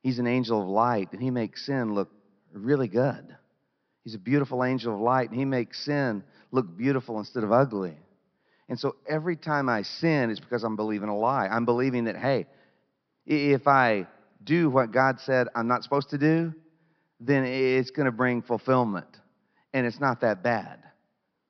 He's an angel of light, and he makes sin look really good. He's a beautiful angel of light, and he makes sin look beautiful instead of ugly. And so every time I sin, it's because I'm believing a lie. I'm believing that, hey, if I do what God said I'm not supposed to do, then it's going to bring fulfillment. And it's not that bad.